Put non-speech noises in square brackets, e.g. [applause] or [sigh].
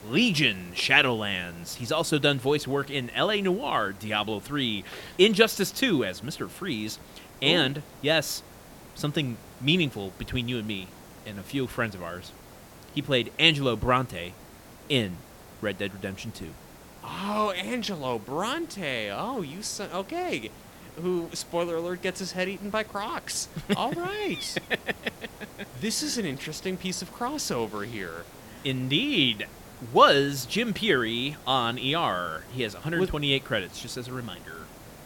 Legion, Shadowlands. He's also done voice work in L.A. Noir, Diablo 3, Injustice 2 as Mr. Freeze, and, oh. yes, something meaningful between you and me and a few friends of ours. He played Angelo Bronte in Red Dead Redemption 2. Oh, Angelo Bronte! Oh, you son. okay. Who, spoiler alert, gets his head eaten by Crocs. Alright! [laughs] this is an interesting piece of crossover here indeed was Jim Peary on ER he has 128 was credits just as a reminder.